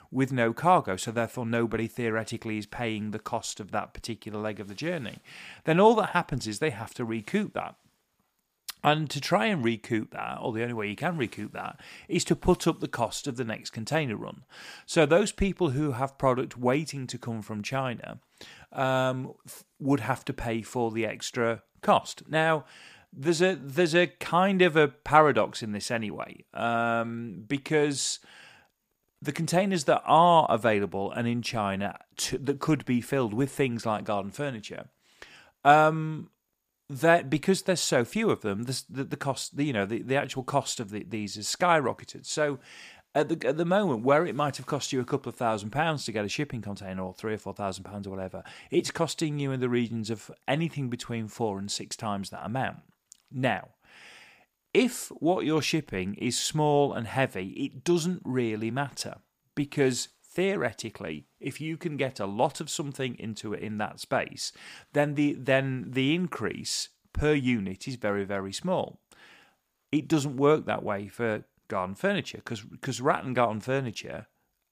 with no cargo, so therefore nobody theoretically is paying the cost of that particular leg of the journey, then all that happens is they have to recoup that. And to try and recoup that, or the only way you can recoup that is to put up the cost of the next container run. So those people who have product waiting to come from China um, would have to pay for the extra cost. Now, there's a there's a kind of a paradox in this anyway, um, because the containers that are available and in China to, that could be filled with things like garden furniture. Um, that because there's so few of them, the the cost the, you know, the, the actual cost of the, these is skyrocketed. So, at the, at the moment, where it might have cost you a couple of thousand pounds to get a shipping container, or three or four thousand pounds, or whatever, it's costing you in the regions of anything between four and six times that amount. Now, if what you're shipping is small and heavy, it doesn't really matter because. Theoretically, if you can get a lot of something into it in that space, then the then the increase per unit is very very small. It doesn't work that way for garden furniture because because rattan garden furniture,